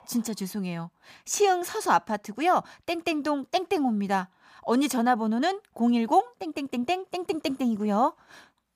진짜 죄송해요. 시흥 서수 아파트고요. 땡땡동 땡땡옵니다. 언니 전화번호는 010 땡땡땡땡 OO 땡땡땡땡이고요.